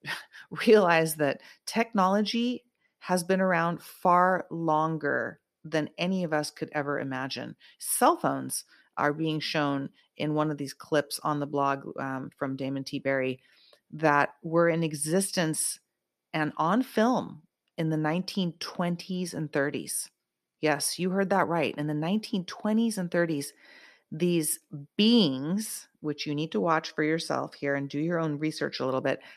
realize that technology has been around far longer than any of us could ever imagine. Cell phones are being shown in one of these clips on the blog um, from Damon T. Berry that were in existence. And on film in the 1920s and 30s. Yes, you heard that right. In the 1920s and 30s, these beings, which you need to watch for yourself here and do your own research a little bit,